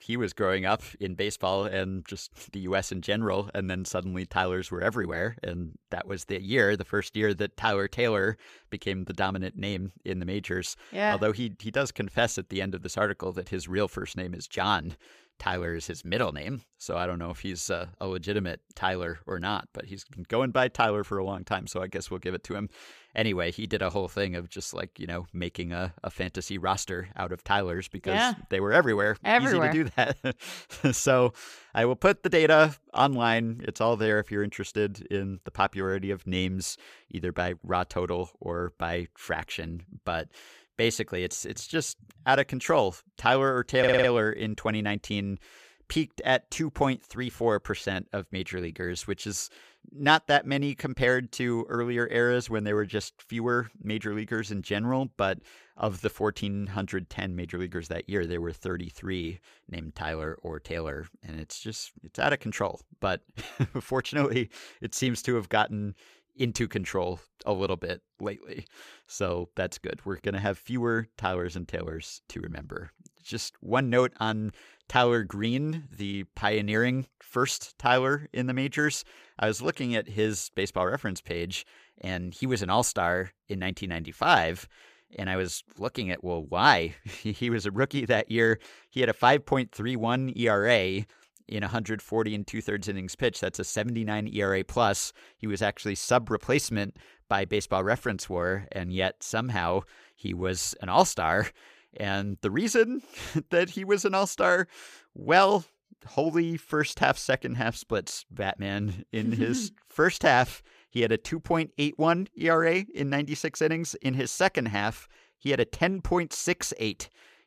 he was growing up in baseball and just the U.S. in general, and then suddenly Tylers were everywhere, and that was the year, the first year that Tyler Taylor became the dominant name in the majors. Yeah. Although he he does confess at the end of this article that his real first name is John tyler is his middle name so i don't know if he's a legitimate tyler or not but he's been going by tyler for a long time so i guess we'll give it to him anyway he did a whole thing of just like you know making a, a fantasy roster out of tyler's because yeah. they were everywhere. everywhere easy to do that so i will put the data online it's all there if you're interested in the popularity of names either by raw total or by fraction but basically it's it's just out of control tyler or taylor in 2019 peaked at 2.34% of major leaguers which is not that many compared to earlier eras when there were just fewer major leaguers in general but of the 1410 major leaguers that year there were 33 named tyler or taylor and it's just it's out of control but fortunately it seems to have gotten into control a little bit lately. So that's good. We're going to have fewer Tyler's and Taylor's to remember. Just one note on Tyler Green, the pioneering first Tyler in the majors. I was looking at his baseball reference page and he was an all star in 1995. And I was looking at, well, why? he was a rookie that year. He had a 5.31 ERA. In 140 and two-thirds innings pitch That's a 79 ERA plus He was actually sub-replacement By Baseball Reference War And yet somehow he was an all-star And the reason That he was an all-star Well, holy first half Second half splits, Batman In his first half He had a 2.81 ERA In 96 innings In his second half He had a